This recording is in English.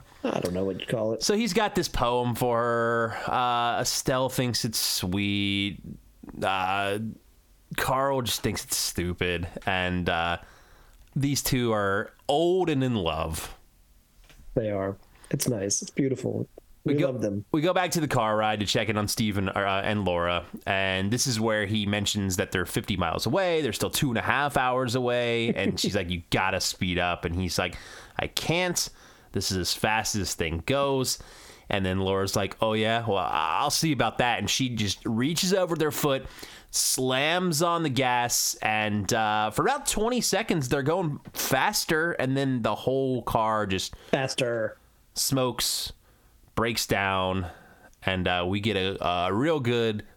know what you call it so he's got this poem for her. uh Estelle thinks it's sweet uh Carl just thinks it's stupid and uh these two are old and in love they are it's nice. It's beautiful. We, we go, love them. We go back to the car ride to check in on Steve and, uh, and Laura, and this is where he mentions that they're fifty miles away. They're still two and a half hours away, and she's like, "You gotta speed up." And he's like, "I can't. This is as fast as this thing goes." And then Laura's like, "Oh yeah. Well, I'll see about that." And she just reaches over their foot, slams on the gas, and uh, for about twenty seconds, they're going faster, and then the whole car just faster. Smokes, breaks down, and uh, we get a, a real good